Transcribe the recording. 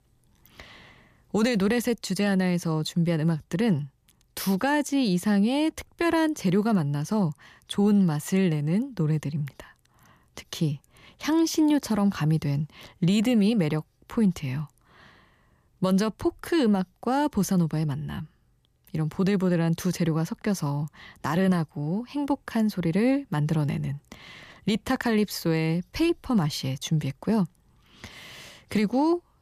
오늘 노래 셋 주제 하나에서 준비한 음악들은 두 가지 이상의 특별한 재료가 만나서 좋은 맛을 내는 노래들입니다. 특히 향신료처럼 가미된 리듬이 매력 포인트예요. 먼저 포크 음악과 보사노바의 만남. 이런 보들보들한 두 재료가 섞여서 나른하고 행복한 소리를 만들어내는. 리타 칼립소의 페이퍼 마시에 준비했고요. 그리고